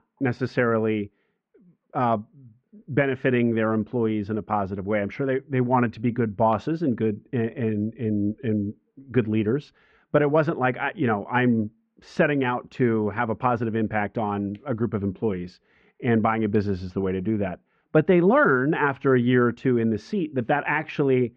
necessarily uh, benefiting their employees in a positive way. I'm sure they, they wanted to be good bosses and good in in in good leaders but it wasn't like i you know i'm setting out to have a positive impact on a group of employees and buying a business is the way to do that but they learn after a year or two in the seat that that actually